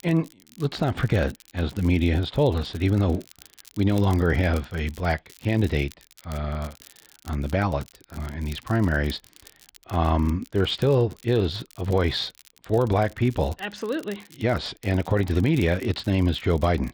And let's not forget, as the media has told us, that even though we no longer have a black candidate uh, on the ballot uh, in these primaries, um, there still is a voice. For black people. Absolutely. Yes. And according to the media, its name is Joe Biden.